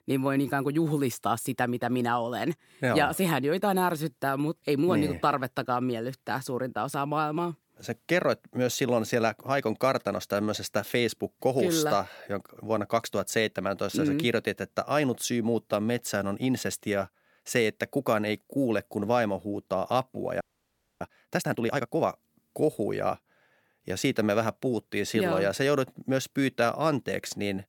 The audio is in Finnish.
niin voi juhlistaa sitä, mitä minä olen. Joo. Ja sehän joitain ärsyttää, mutta ei mulla niin. ole niin tarvettakaan miellyttää suurinta osaa maailmaa. Sä kerroit myös silloin siellä Haikon kartanosta ja Facebook-kohusta, Kyllä. jonka vuonna 2017 mm-hmm. sä kirjoitit, että ainut syy muuttaa metsään on insestia, se että kukaan ei kuule, kun vaimo huutaa apua. Ja tästähän tuli aika kova kohuja ja siitä me vähän puhuttiin silloin Joo. ja sä joudut myös pyytää anteeksi. Niin,